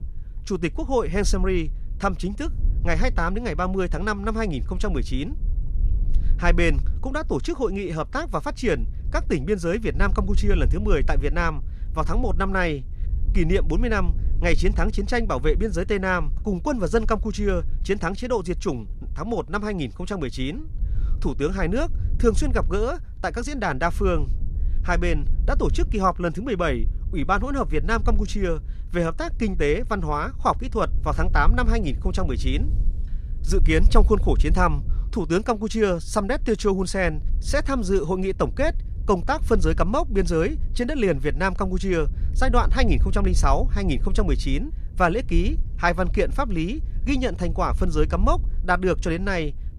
Chủ tịch Quốc hội Hen Samrin thăm chính thức ngày 28 đến ngày 30 tháng 5 năm 2019. Hai bên cũng đã tổ chức hội nghị hợp tác và phát triển các tỉnh biên giới Việt Nam Campuchia lần thứ 10 tại Việt Nam vào tháng 1 năm nay, kỷ niệm 40 năm ngày chiến thắng chiến tranh bảo vệ biên giới Tây Nam cùng quân và dân Campuchia chiến thắng chế độ diệt chủng tháng 1 năm 2019. Thủ tướng hai nước thường xuyên gặp gỡ tại các diễn đàn đa phương. Hai bên đã tổ chức kỳ họp lần thứ 17 Ủy ban hỗn hợp Việt Nam Campuchia về hợp tác kinh tế, văn hóa, khoa học kỹ thuật vào tháng 8 năm 2019. Dự kiến trong khuôn khổ chuyến thăm, Thủ tướng Campuchia Samdech Techo Hun Sen sẽ tham dự hội nghị tổng kết công tác phân giới cắm mốc biên giới trên đất liền Việt Nam Campuchia giai đoạn 2006-2019 và lễ ký hai văn kiện pháp lý ghi nhận thành quả phân giới cắm mốc đạt được cho đến nay